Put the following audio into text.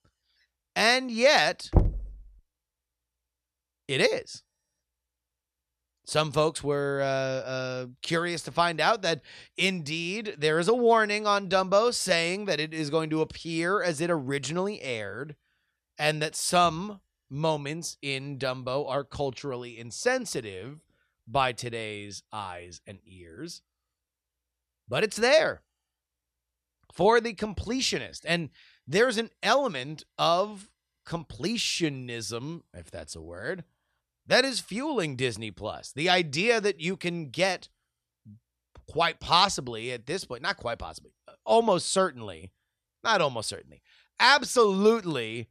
and yet it is some folks were uh, uh, curious to find out that indeed there is a warning on Dumbo saying that it is going to appear as it originally aired, and that some moments in Dumbo are culturally insensitive by today's eyes and ears. But it's there for the completionist. And there's an element of completionism, if that's a word that is fueling disney plus the idea that you can get quite possibly at this point not quite possibly almost certainly not almost certainly absolutely